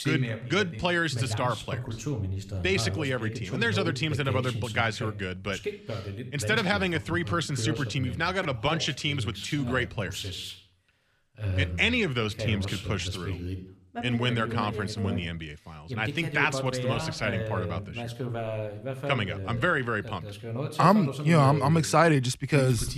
good good players to star players basically every team and there's other teams that have other guys who are good but instead of having a three person super team you've now got a bunch of teams with two great players and any of those teams could push through and win their conference and win the nba finals and i think that's what's the most exciting part about this year for me coming up i'm very very pumped I'm, you know, I'm, I'm excited just because,